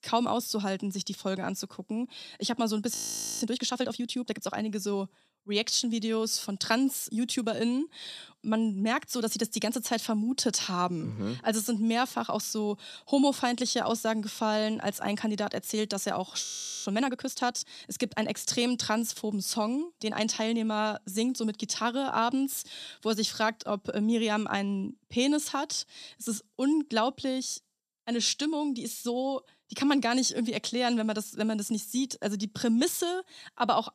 kaum auszuhalten, sich die Folge anzugucken. Ich habe mal so ein bisschen durchgeschaffelt auf YouTube, da gibt es auch einige so. Reaction Videos von Trans-YouTuberInnen. Man merkt so, dass sie das die ganze Zeit vermutet haben. Mhm. Also es sind mehrfach auch so homofeindliche Aussagen gefallen, als ein Kandidat erzählt, dass er auch schon Männer geküsst hat. Es gibt einen extrem transphoben Song, den ein Teilnehmer singt, so mit Gitarre abends, wo er sich fragt, ob Miriam einen Penis hat. Es ist unglaublich eine Stimmung, die ist so, die kann man gar nicht irgendwie erklären, wenn man das, wenn man das nicht sieht. Also die Prämisse, aber auch